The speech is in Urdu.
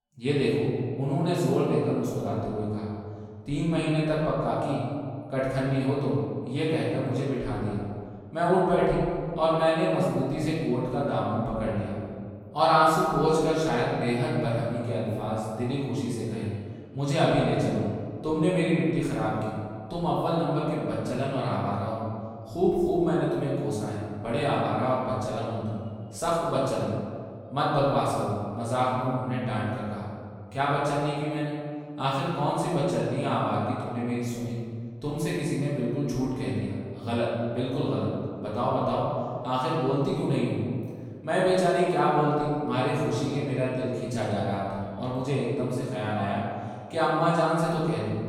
یہ دیکھو انہوں نے زور دے کر مسکراتے ہوئے کہا تین مہینے تک پکا کی کٹکھنی ہو تم یہ کہہ کر مجھے بٹھا دیا میں اٹھ بیٹھی اور میں نے مضبوطی سے کوٹ کا دامن پکڑ لیا اور آنسو پوچھ کر شاید بے حد برہمی کے الفاظ دلی خوشی سے کہے مجھے ابھی لے چلو تم نے میری مٹی خراب کی تم اول نمبر کے بچلن اور آوارہ ہو خوب خوب میں نے تمہیں کوسا ہے بڑے آوارہ اور بچلن ہو تم سخت بچلن مت بکواس کرو مذاق میں انہوں نے ڈانٹ کر کہا کیا بچلنی کی میں نے آخر کون سی بچلنی آوارگی تم نے میری سنی تم سے کسی نے بالکل جھوٹ کہہ دیا غلط بالکل غلط بتاؤ بتاؤ آخر بولتی کیوں نہیں ہو میں بیچاری کیا بولتی مارے خوشی کے میرا دل کھینچا جا رہا تھا اور مجھے ایک دم سے خیال آیا کہ اماں جان سے تو کہہ دوں